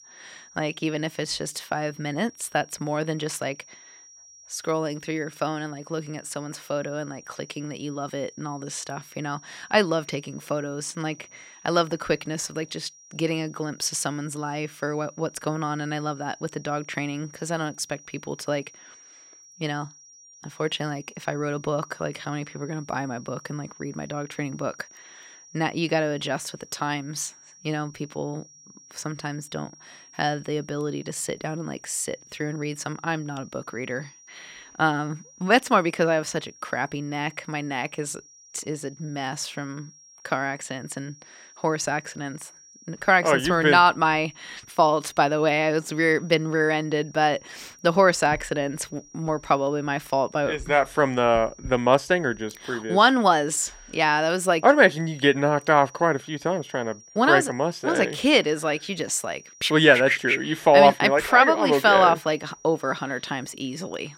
like even if it's just five minutes that's more than just like scrolling through your phone and like looking at someone's photo and like clicking that you love it and all this stuff, you know. I love taking photos and like I love the quickness of like just getting a glimpse of someone's life or what what's going on and I love that with the dog training because I don't expect people to like, you know, unfortunately like if I wrote a book, like how many people are gonna buy my book and like read my dog training book. Now you gotta adjust with the times, you know, people sometimes don't have the ability to sit down and like sit through and read some i'm not a book reader um that's more because i have such a crappy neck my neck is is a mess from car accidents and horse accidents the car accidents oh, were been, not my fault, by the way. I was rear been rear-ended, but the horse accidents were probably my fault. But is that from the the Mustang or just previous? One was, yeah, that was like. I'd imagine you get knocked off quite a few times trying to when break was, a Mustang. When I was a kid, is like you just like. Well, yeah, that's true. You fall. I off mean, and you're I like, probably oh, I'm fell okay. off like over a hundred times easily,